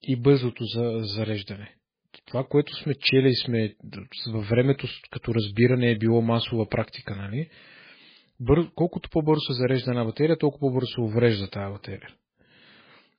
И бързото за зареждане това, което сме чели и сме във времето, като разбиране е било масова практика, нали? Бърз, колкото по-бързо се зарежда една батерия, толкова по-бързо се уврежда тази батерия.